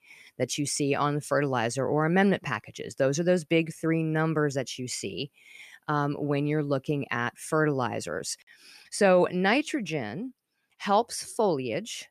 that you see on fertilizer or amendment packages those are those big three numbers that you see um, when you're looking at fertilizers so nitrogen helps foliage